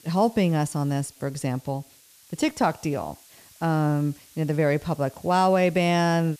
helping us on this. For example, the TikTok deal, um, you know, the very public Huawei ban.